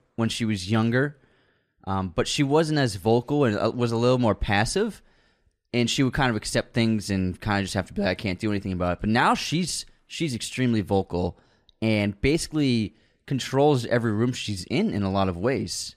when she was younger. Um, but she wasn't as vocal and was a little more passive, and she would kind of accept things and kind of just have to be like, "I can't do anything about it." But now she's she's extremely vocal and basically controls every room she's in in a lot of ways,